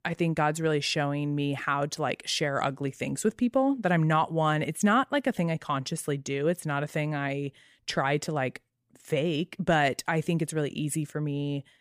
i think god's really showing me how to like share ugly things with people that i'm not one it's not like a thing i consciously do it's not a thing i try to like Fake, but I think it's really easy for me.